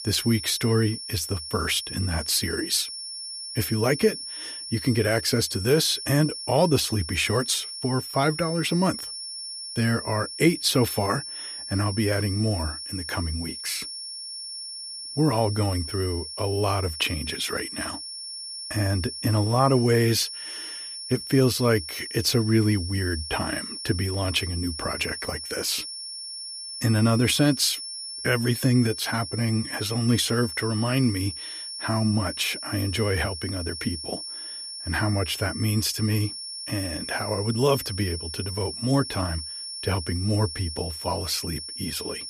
this week's story is the first in that series if you like it, you can get access to this and all the sleepy shorts for $5 a month. There are eight so far, and I'll be adding more in the coming weeks. We're all going through a lot of changes right now. And in a lot of ways, it feels like it's a really weird time to be launching a new project like this. In another sense, Everything that's happening has only served to remind me how much I enjoy helping other people and how much that means to me and how I would love to be able to devote more time to helping more people fall asleep easily.